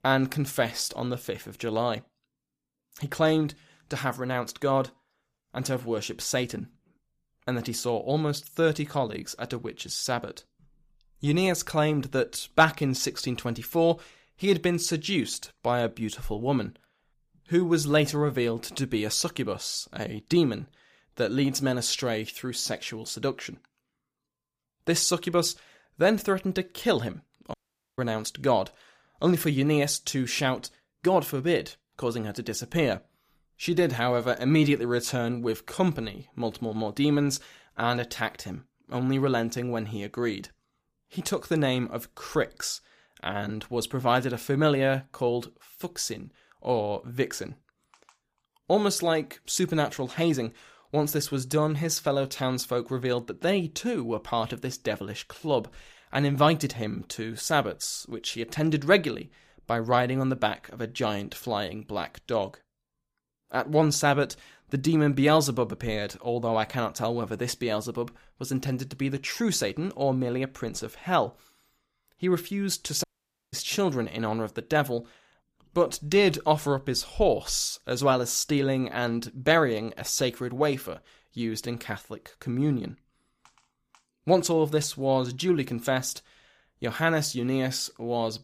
and confessed on the 5th of july he claimed to have renounced god and to have worshiped satan and that he saw almost 30 colleagues at a witch's sabbat unias claimed that back in 1624 he had been seduced by a beautiful woman who was later revealed to be a succubus a demon that leads men astray through sexual seduction. This succubus then threatened to kill him, unless renounced God, only for Eunice to shout, God forbid, causing her to disappear. She did, however, immediately return with company, multiple more demons, and attacked him, only relenting when he agreed. He took the name of Crix, and was provided a familiar called Fuxin, or Vixen, Almost like supernatural hazing, once this was done, his fellow townsfolk revealed that they too were part of this devilish club, and invited him to sabbats, which he attended regularly by riding on the back of a giant flying black dog. At one sabbat, the demon Beelzebub appeared. Although I cannot tell whether this Beelzebub was intended to be the true Satan or merely a prince of hell, he refused to sacrifice his children in honor of the devil. But did offer up his horse, as well as stealing and burying a sacred wafer used in Catholic communion. Once all of this was duly confessed, Johannes Eunius was